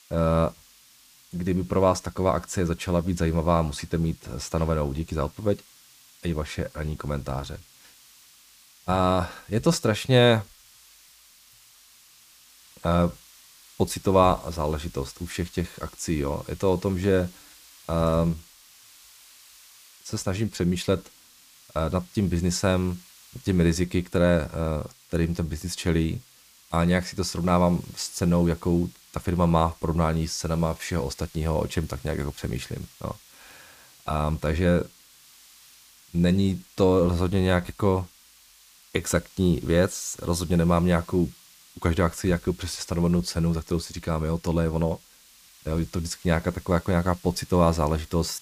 Kdyby pro vás taková akce začala být zajímavá, musíte mít stanovenou díky za odpověď a i vaše ranní komentáře. A je to strašně pocitová záležitost u všech těch akcí. Jo. Je to o tom, že um, se snažím přemýšlet uh, nad tím biznesem, nad těmi riziky, které uh, kterým ten biznis čelí a nějak si to srovnávám s cenou, jakou ta firma má v porovnání s cenama všeho ostatního o čem tak nějak jako přemýšlím. Jo. Um, takže není to rozhodně nějak jako exaktní věc. Rozhodně nemám nějakou u každé akce jako přesně stanovanou cenu, za kterou si říkáme, jo tohle je ono, jo, je to vždycky nějaká taková jako nějaká pocitová